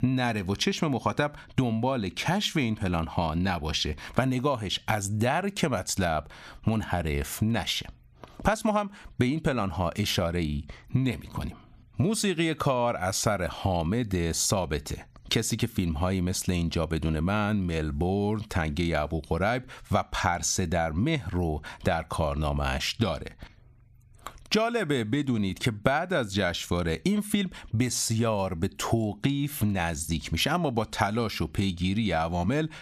نره و چشم مخاطب دنبال کشف این پلانها نباشه و نگاهش از درک مطلب منحرف نشه پس ما هم به این پلانها ها اشاره ای نمی کنیم موسیقی کار اثر حامد ثابته کسی که فیلم هایی مثل اینجا بدون من، ملبورن، تنگه ابو قریب و پرسه در مهر رو در کارنامهش داره. جالبه بدونید که بعد از جشنواره این فیلم بسیار به توقیف نزدیک میشه اما با تلاش و پیگیری عوامل